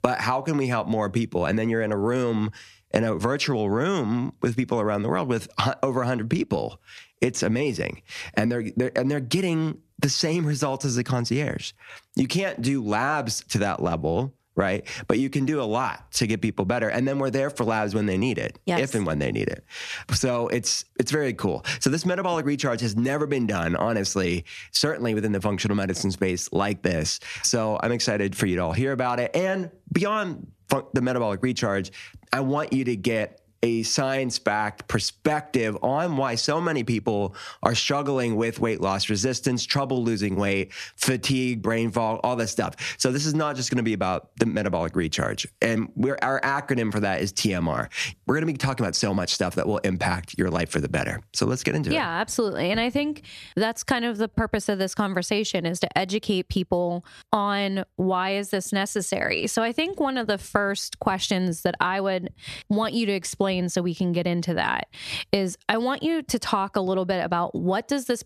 but how can we help more people? And then you're in a room, in a virtual room with people around the world with over hundred people. It's amazing, and they're, they're and they're getting the same results as the concierge. You can't do labs to that level, right? But you can do a lot to get people better. And then we're there for labs when they need it, yes. if and when they need it so it's it's very cool so this metabolic recharge has never been done honestly certainly within the functional medicine space like this so i'm excited for you to all hear about it and beyond fun- the metabolic recharge i want you to get a science-backed perspective on why so many people are struggling with weight loss resistance trouble losing weight Fatigue, brain fog, all this stuff. So this is not just going to be about the metabolic recharge, and we our acronym for that is TMR. We're going to be talking about so much stuff that will impact your life for the better. So let's get into yeah, it. Yeah, absolutely. And I think that's kind of the purpose of this conversation is to educate people on why is this necessary. So I think one of the first questions that I would want you to explain so we can get into that is I want you to talk a little bit about what does this